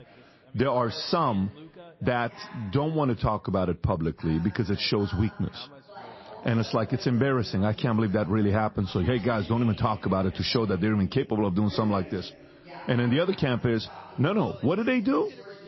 there are some that don't want to talk about it publicly because it shows weakness. And it's like, it's embarrassing. I can't believe that really happened. So, hey, guys, don't even talk about it to show that they're even capable of doing something like this. And then the other camp is, no, no, what do they do?